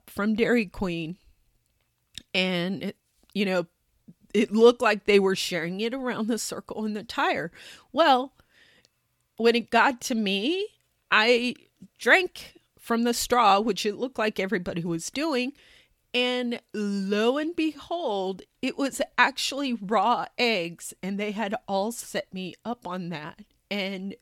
from Dairy Queen, and it, you know, it looked like they were sharing it around the circle in the tire. Well, when it got to me, I drank from the straw, which it looked like everybody was doing. And lo and behold, it was actually raw eggs, and they had all set me up on that. And